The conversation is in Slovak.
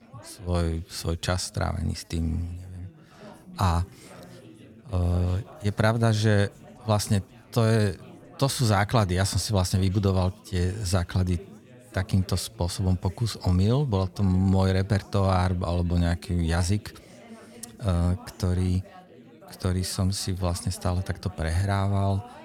svoj, svoj čas strávený s tým, neviem. A je pravda, že vlastne to je, to sú základy, ja som si vlastne vybudoval tie základy takýmto spôsobom, pokus omyl, bol to môj repertoár alebo nejaký jazyk, ktorý, ktorý som si vlastne stále takto prehrával